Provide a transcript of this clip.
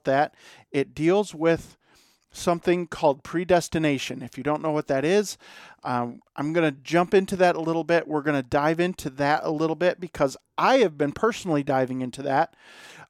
that. It deals with something called predestination. If you don't know what that is, um, I'm going to jump into that a little bit. We're going to dive into that a little bit because I have been personally diving into that.